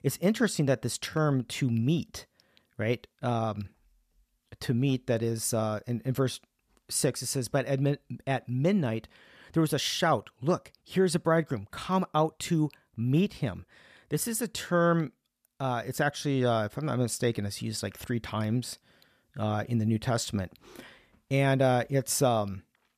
it's interesting that this term to meet, right? Um, to meet, that is, uh, in, in verse six, it says, But at, min- at midnight, there was a shout. Look, here's a bridegroom. Come out to meet him. This is a term, uh, it's actually, uh, if I'm not mistaken, it's used like three times uh, in the New Testament. And uh, it's